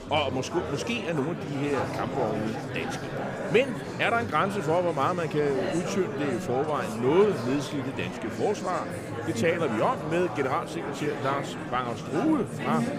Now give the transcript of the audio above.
Og måske, måske er nogle af de her kampvogne danske. Men er der en grænse for, hvor meget man kan udtønde det i forvejen noget nedslidte danske forsvar? Det taler vi om med generalsekretær Lars Bangstrup fra